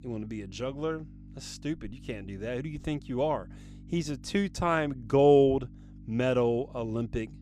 You want to be a juggler?" Stupid, you can't do that. Who do you think you are? He's a two time gold medal Olympic